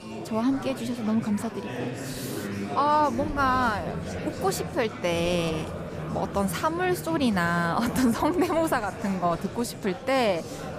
저와 함께 해주셔서 너무 감사드리고, 아, 뭔가 웃고 싶을 때, 뭐 어떤 사물 소리나 어떤 성대모사 같은 거 듣고 싶을 때,